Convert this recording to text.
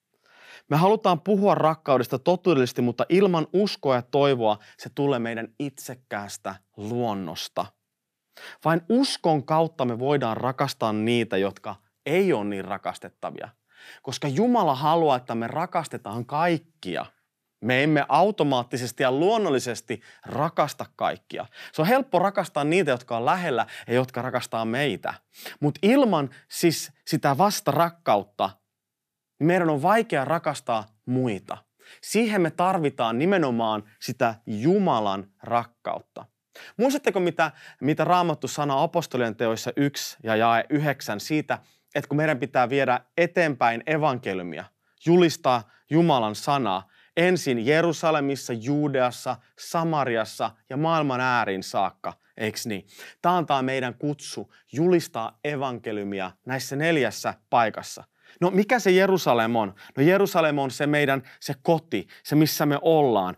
Me halutaan puhua rakkaudesta totuudellisesti, mutta ilman uskoa ja toivoa se tulee meidän itsekkäästä luonnosta. Vain uskon kautta me voidaan rakastaa niitä, jotka ei ole niin rakastettavia. Koska Jumala haluaa, että me rakastetaan kaikkia. Me emme automaattisesti ja luonnollisesti rakasta kaikkia. Se on helppo rakastaa niitä, jotka on lähellä ja jotka rakastaa meitä. Mutta ilman siis sitä vasta-rakkautta, meidän on vaikea rakastaa muita. Siihen me tarvitaan nimenomaan sitä Jumalan rakkautta. Muistatteko, mitä, mitä Raamattu sana apostolien teoissa 1 ja jae 9 siitä, että kun meidän pitää viedä eteenpäin evankeliumia, julistaa Jumalan sanaa ensin Jerusalemissa, Juudeassa, Samariassa ja maailman ääriin saakka, eikö niin? Tämä antaa meidän kutsu julistaa evankeliumia näissä neljässä paikassa – No mikä se Jerusalem on? No Jerusalem on se meidän se koti, se missä me ollaan.